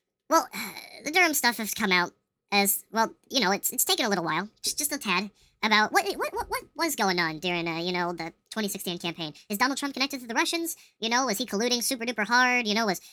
well uh, the durham stuff has come out as well you know it's it's taken a little while just, just a tad about what what what what was going on during uh you know the 2016 campaign is donald trump connected to the russians you know was he colluding super duper hard you know was